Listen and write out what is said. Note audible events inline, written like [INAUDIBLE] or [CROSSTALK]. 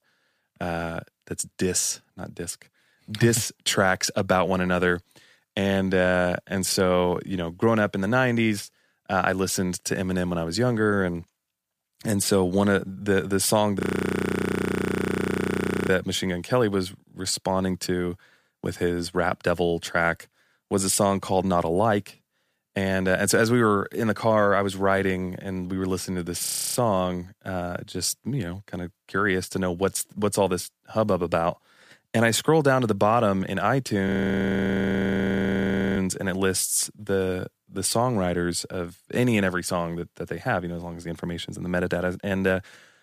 uh, that's diss not disc diss [LAUGHS] tracks about one another and uh, and so you know growing up in the 90s uh, I listened to Eminem when I was younger and and so one of the the song that Machine Gun Kelly was responding to with his rap devil track was a song called "Not Alike," and, uh, and so as we were in the car, I was writing, and we were listening to the song. Uh, just you know, kind of curious to know what's what's all this hubbub about. And I scroll down to the bottom in iTunes, and it lists the, the songwriters of any and every song that, that they have. You know, as long as the information's in the metadata, and uh,